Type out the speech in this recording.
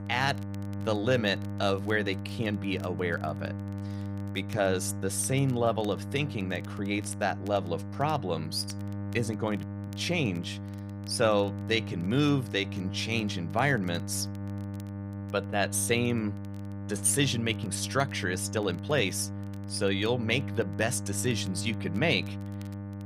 at the limit of where they can be aware of it. Because the same level of thinking that creates that level of problems isn't going to change so they can move they can change environments but that same decision making structure is still in place so you'll make the best decisions you could make